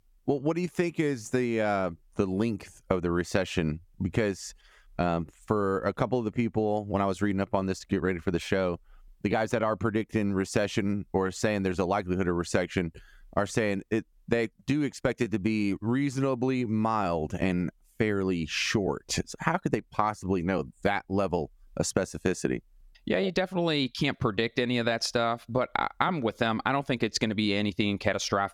Well, what do you think is the uh, the length of the recession? Because um, for a couple of the people, when I was reading up on this to get ready for the show, the guys that are predicting recession or saying there's a likelihood of recession are saying it they do expect it to be reasonably mild and fairly short. So how could they possibly know that level of specificity? yeah you definitely can't predict any of that stuff but i'm with them i don't think it's going to be anything